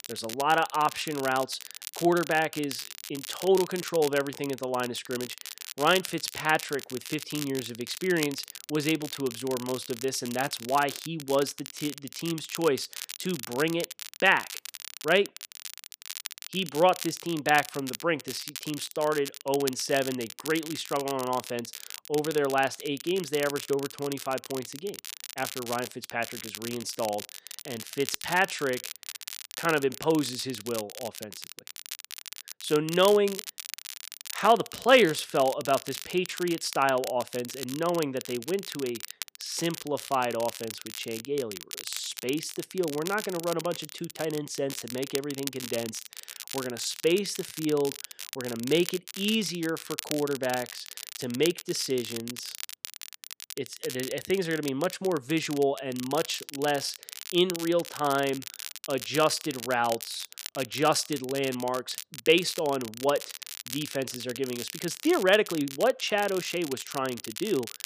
There's a lot of option routes. Quarterback is in total control of everything at the line of scrimmage. Ryan Fitzpatrick, with 15 years of experience, was able to absorb most of this, and that's why he was the, t- the team's choice to bring it. Back, right? He brought this team back from the brink. This team started 0 7. They greatly struggled on offense. Over their last eight games, they averaged over 25 points a game after Ryan Fitzpatrick is reinstalled and Fitzpatrick kind of imposes his will offensively. So, knowing how the players felt about this Patriot style offense and knowing that they went to a simplified offense with Changeli. We're going to space the field. We're not going to run a bunch of too tight incense and make everything condensed. We're going to space the field. We're going to make it easier for quarterbacks to make decisions. It's it, it, Things are going to be much more visual and much less in real time, adjusted routes, adjusted landmarks based on what defenses are giving us. Because theoretically, what Chad O'Shea was trying to do,